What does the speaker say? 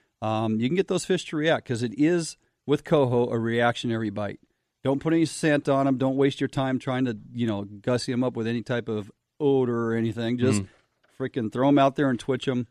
Um, you can get those fish to react because it is, with coho, a reactionary bite. Don't put any scent on them. Don't waste your time trying to, you know, gussy them up with any type of odor or anything. Just. Mm. Freaking throw them out there and twitch them,